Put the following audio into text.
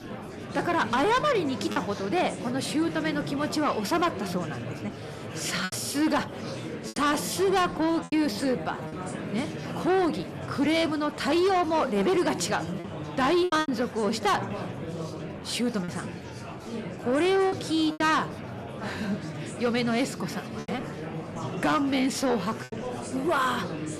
だから、誤りに来たことで、この姑の気持ちは収まったそうなんですね。さすが、さすが高級スーパー。ね、講義、クレームの対応もレベルが違う。大満足をした、姑さん。これを聞いた、嫁のエスコさんはね、顔面蒼白。う